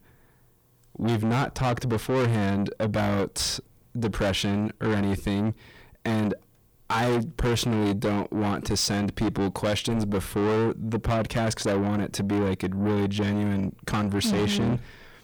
we've not talked beforehand about depression or anything and I I personally don't want to send people questions before the podcast cuz I want it to be like a really genuine conversation.